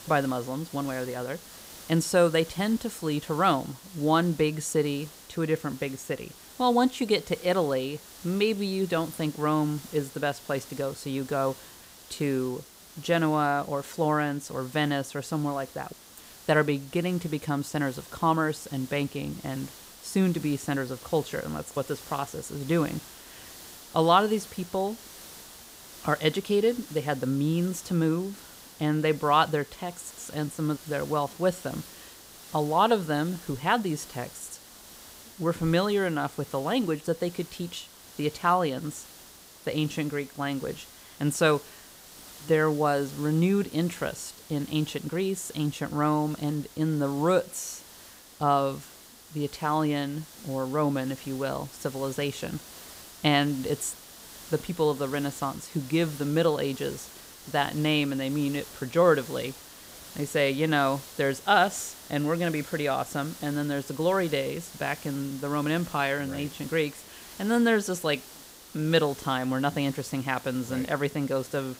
by the Muslims, one way or the other. And so they tend to flee to Rome, one big city to a different big city. Well, once you get to Italy, maybe you don't think Rome is the best place to go. So you go to Genoa or Florence or Venice or somewhere like that, that are beginning to become centers of commerce and banking and soon to be centers of culture. And that's what this process is doing. A lot of these people are educated, they had the means to move. And they brought their texts and some of their wealth with them. A lot of them who had these texts were familiar enough with the language that they could teach the Italians the ancient Greek language. And so there was renewed interest in ancient Greece, ancient Rome, and in the roots of the Italian or Roman, if you will, civilization. And it's the people of the Renaissance who give the Middle Ages. That name, and they mean it pejoratively. Right. They say, you know, there's us, and we're going to be pretty awesome. And then there's the glory days back in the Roman Empire and right. the ancient Greeks. And then there's this like middle time where nothing interesting happens right. and everything goes to. Meh.